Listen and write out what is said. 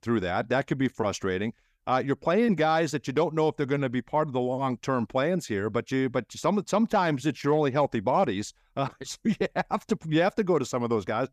through that. That could be frustrating. Uh, you're playing guys that you don't know if they're going to be part of the long term plans here, but you, but some sometimes it's your only healthy bodies, uh, so you have to you have to go to some of those guys.